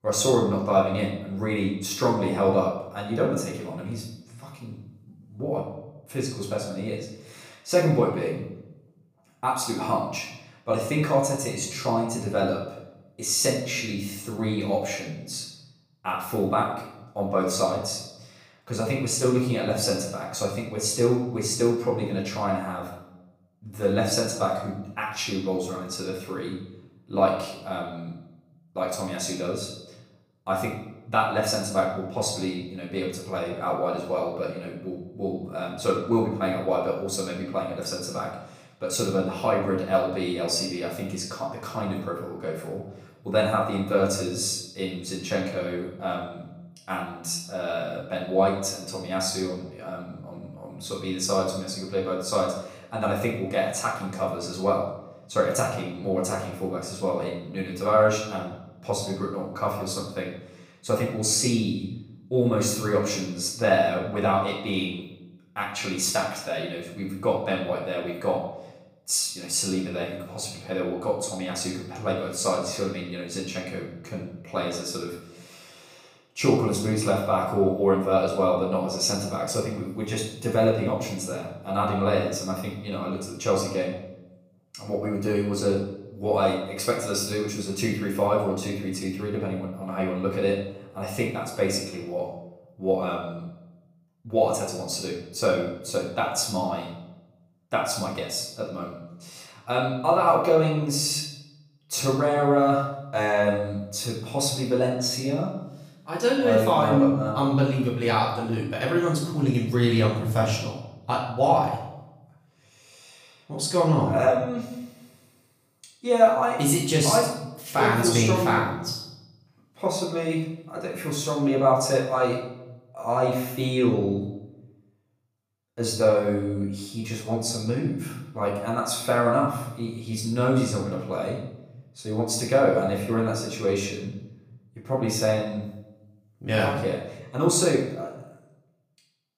where I saw him not diving in and really strongly held up. And you don't want to take him on him. He's fucking, what a physical specimen he is second point being absolute hunch but i think arteta is trying to develop essentially three options at fullback on both sides because i think we're still looking at left center back so i think we're still we're still probably going to try and have the left center back who actually rolls around into the three like um like tommy asu does i think that left centre back will possibly, you know, be able to play out wide as well. But you know, we'll, we we'll, um, so we'll be playing out wide, but also maybe playing at left centre back. But sort of a hybrid LB, LCB, I think is cu- the kind of profile we'll go for. We'll then have the inverters in Zinchenko um, and uh, Ben White and Tommy assu on um, on on sort of either side. Tommy could can play both sides, and then I think we'll get attacking covers as well. Sorry, attacking more attacking fullbacks as well in Nuno Tavares and possibly Britt Norton Cuffy or something. So I think we'll see almost three options there without it being actually stacked there. You know, we've got Ben White there. We've got, you know, Saliba there who could possibly play there. We've got Tommy Asu who could play both sides. You know what I mean? You know, Zinchenko can play as a sort of chalk on his boots left back or, or invert as well, but not as a centre back. So I think we're just developing options there and adding layers. And I think, you know, I looked at the Chelsea game and what we were doing was a, what I expected us to do, which was a two three five or a two three two three, depending on how you want to look at it. And I think that's basically what what um what Arteta wants to do. So so that's my that's my guess at the moment. Um other outgoings Terrera, um to possibly Valencia. I don't know I don't if I'm know unbelievably out of the loop, but everyone's calling him really unprofessional. I why? What's going on? Um yeah, I... is it just I fans being strongly, fans? possibly. i don't feel strongly about it. i I feel as though he just wants a move, Like, and that's fair enough. he, he knows he's not going to play, so he wants to go. and if you're in that situation, you're probably saying, yeah, fuck it. and also, uh,